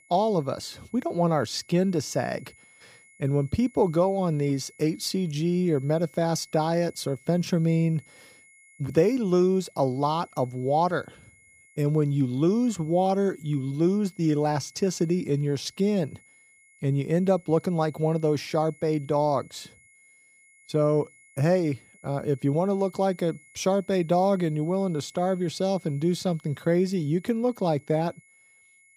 all of us. We don't want our skin to sag. And when people go on these HCG or MetaFast diets or Phentermine, they lose a lot of water. And when you lose water, you lose the elasticity in your skin, and you end up looking like one of those A dogs. So, hey, uh, if you want to look like a Sharpe dog and you're willing to starve yourself and do something crazy, you can look like that.